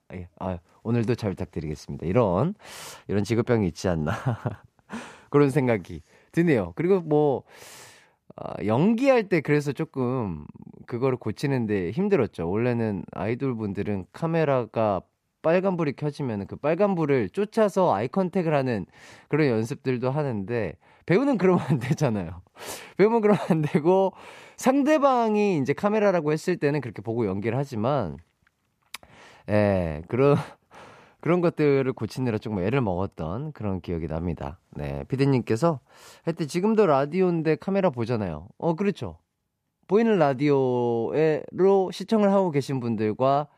아 오늘도 잘 부탁드리겠습니다. 이런 이런 지급병이 있지 않나 그런 생각이 드네요. 그리고 뭐 연기할 때 그래서 조금 그거를 고치는데 힘들었죠. 원래는 아이돌 분들은 카메라가 빨간 불이 켜지면 그 빨간 불을 쫓아서 아이컨택을 하는 그런 연습들도 하는데. 배우는 그러면 안 되잖아요. 배우는 그러면 안 되고 상대방이 이제 카메라라고 했을 때는 그렇게 보고 연기를 하지만, 에 그런 그런 것들을 고치느라 조금 애를 먹었던 그런 기억이 납니다. 네, 피디님께서 하여튼 지금도 라디오인데 카메라 보잖아요. 어 그렇죠. 보이는 라디오에로 시청을 하고 계신 분들과